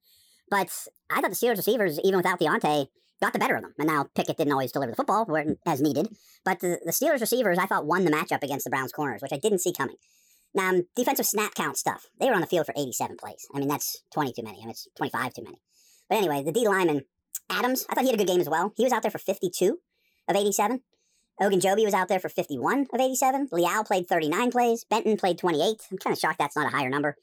but I thought the Steelers' receivers, even without Deontay, got the better of them. And now Pickett didn't always deliver the football where, as needed. But the, the Steelers' receivers, I thought, won the matchup against the Browns' corners, which I didn't see coming. Now, defensive snap count stuff, they were on the field for 87 plays. I mean, that's 20 too many. I mean, it's 25 too many. But anyway, the D lineman, Adams, I thought he had a good game as well. He was out there for 52 of 87. Joby was out there for 51 of 87. Liao played 39 plays. Benton played 28. I'm kind of shocked that's not a higher number.